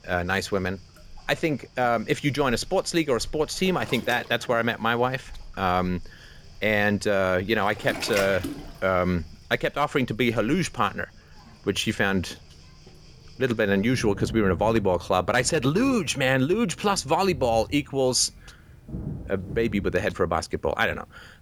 uh, nice women i think um, if you join a sports league or a sports team i think that that's where i met my wife um, and uh, you know i kept uh, um, i kept offering to be her luge partner which she found a little bit unusual because we were in a volleyball club but i said luge man luge plus volleyball equals a baby with a head for a basketball i don't know